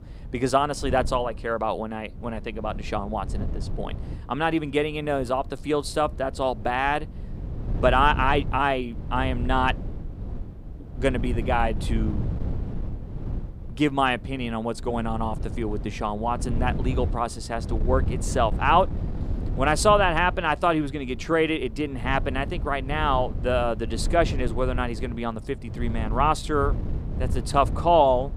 because honestly, that's all I care about when I, when I think about Deshaun Watson at this point. I'm not even getting into his off the field stuff. That's all bad. But I, I, I, I am not going to be the guy to give my opinion on what's going on off the field with Deshaun Watson. That legal process has to work itself out. When I saw that happen, I thought he was going to get traded. It didn't happen. I think right now the the discussion is whether or not he's going to be on the 53-man roster. That's a tough call.